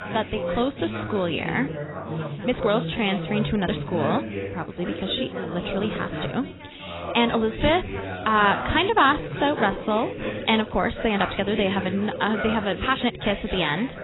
that they close the school year. Miss Squirrel is transferring to another school, probably because she literally has to. And Elizabeth uh, kind of asks out Russell, and of course they end up together. They have a uh, they have a passionate kiss at the end,